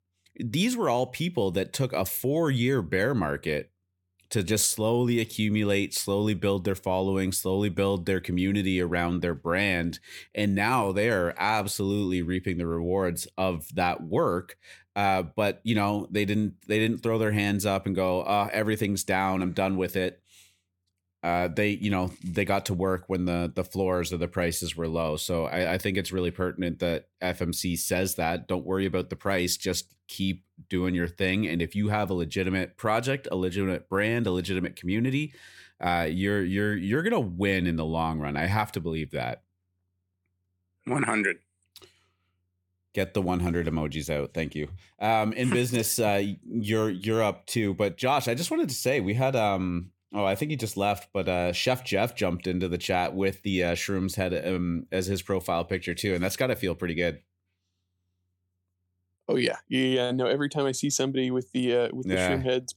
these were all people that took a four year bear market to just slowly accumulate slowly build their following slowly build their community around their brand and now they are absolutely reaping the rewards of that work uh, but you know they didn't they didn't throw their hands up and go oh, everything's down i'm done with it uh, they you know they got to work when the the floors of the prices were low so I, I think it's really pertinent that fmc says that don't worry about the price just keep doing your thing and if you have a legitimate project a legitimate brand a legitimate community uh, you're you're you're gonna win in the long run i have to believe that 100 Get the 100 emojis out, thank you. Um, in business, uh, you're you're up too. But Josh, I just wanted to say we had. Um, oh, I think he just left. But uh, Chef Jeff jumped into the chat with the uh, shrooms head um, as his profile picture too, and that's got to feel pretty good. Oh yeah. Yeah, yeah, yeah. No, every time I see somebody with the uh, with the